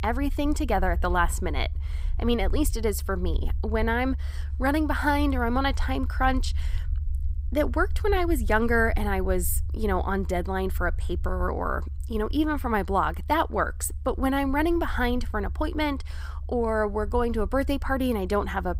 everything together at the last minute. I mean, at least it is for me. When I'm running behind or I'm on a time crunch that worked when I was younger and I was, you know, on deadline for a paper or, you know, even for my blog. That works. But when I'm running behind for an appointment, or we're going to a birthday party and I don't have a